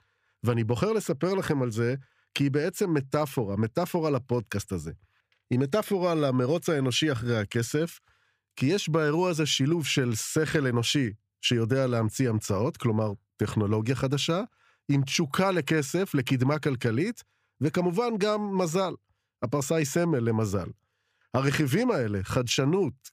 ואני בוחר לספר לכם על זה, כי היא בעצם מטאפורה, מטאפורה לפודקאסט הזה. היא מטאפורה למרוץ האנושי אחרי הכסף, כי יש באירוע הזה שילוב של שכל אנושי. שיודע להמציא המצאות, כלומר טכנולוגיה חדשה, עם תשוקה לכסף, לקדמה כלכלית, וכמובן גם מזל. הפרסה היא סמל למזל. הרכיבים האלה, חדשנות,